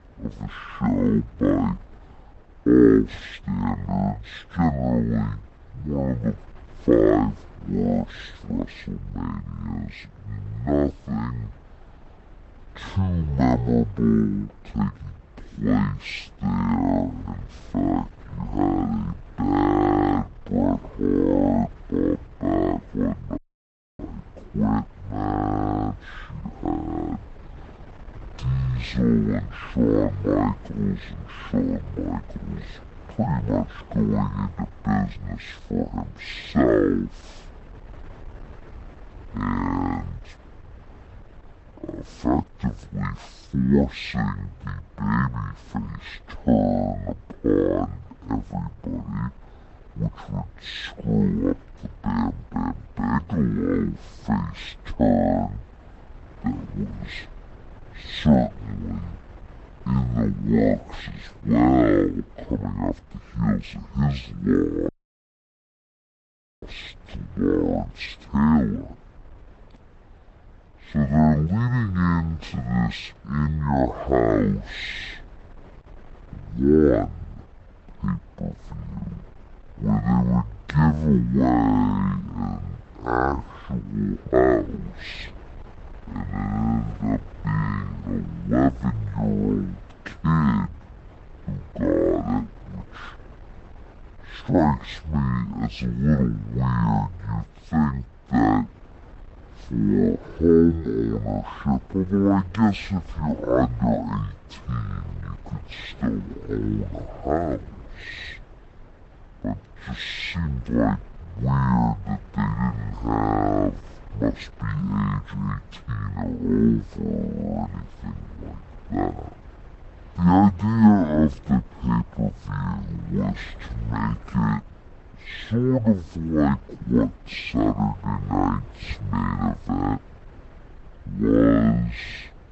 of a show by. All standards, generally one of the five worst WrestleManias. Nothing too memorable taking place there. In fact, you had a bad Bret Hart, Bob Backlund, and I quit match. You had Diesel and Shawn Michaels, and Shawn Michaels pretty much going into business for himself and effectively forcing the baby face turn upon everybody, which would screw up the Bam Bam Bigelow face turn that was certainly. In the works as well, coming off the heels of his loss to Lawrence Taylor. So they're leading into this In Your House 1 pay per view, where they would give away an actual house, and it ended up being an 11 year old kid who got it, which strikes me as a little weird. You'd think that for home ownership, although I guess if you're under 18, you could still own a house, but it just seemed like weird that they didn't have, must be age 18 or over or anything like that. The idea of the pay per view was to make it sort of like what Saturday night's main event was